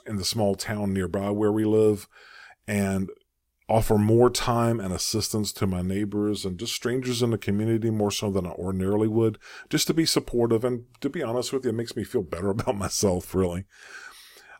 in the small town nearby where we live and Offer more time and assistance to my neighbors and just strangers in the community more so than I ordinarily would, just to be supportive. And to be honest with you, it makes me feel better about myself, really.